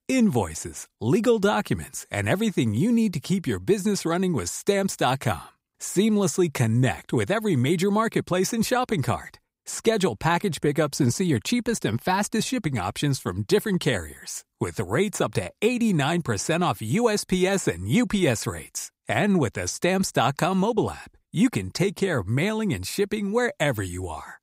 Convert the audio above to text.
invoices, legal documents, and everything you need to keep your business running with Stamps.com. Seamlessly connect with every major marketplace and shopping cart. Schedule package pickups and see your cheapest and fastest shipping options from different carriers. With rates up to 89% off USPS and UPS rates. And with the Stamps.com mobile app, you can take care of mailing and shipping wherever you are.